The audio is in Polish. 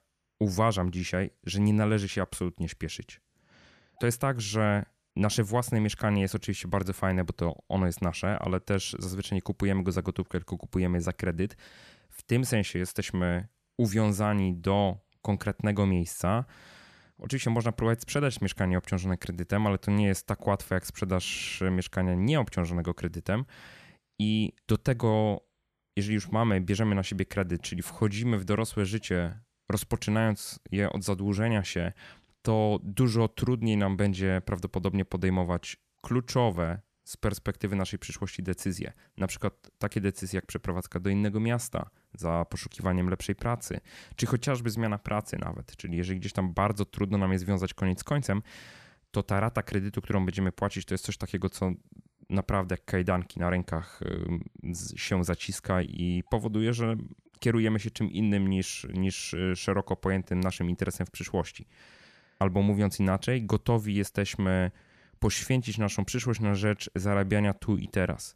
uważam dzisiaj, że nie należy się absolutnie śpieszyć. To jest tak, że nasze własne mieszkanie jest oczywiście bardzo fajne, bo to ono jest nasze, ale też zazwyczaj nie kupujemy go za gotówkę, tylko kupujemy za kredyt. W tym sensie jesteśmy uwiązani do konkretnego miejsca. Oczywiście można próbować sprzedać mieszkanie obciążone kredytem, ale to nie jest tak łatwe jak sprzedaż mieszkania nieobciążonego kredytem. I do tego, jeżeli już mamy, bierzemy na siebie kredyt, czyli wchodzimy w dorosłe życie, rozpoczynając je od zadłużenia się, to dużo trudniej nam będzie prawdopodobnie podejmować kluczowe. Z perspektywy naszej przyszłości, decyzje. Na przykład takie decyzje jak przeprowadzka do innego miasta za poszukiwaniem lepszej pracy, czy chociażby zmiana pracy nawet. Czyli jeżeli gdzieś tam bardzo trudno nam jest związać koniec z końcem, to ta rata kredytu, którą będziemy płacić, to jest coś takiego, co naprawdę jak kajdanki na rękach się zaciska i powoduje, że kierujemy się czym innym niż, niż szeroko pojętym naszym interesem w przyszłości. Albo mówiąc inaczej, gotowi jesteśmy. Poświęcić naszą przyszłość na rzecz zarabiania tu i teraz,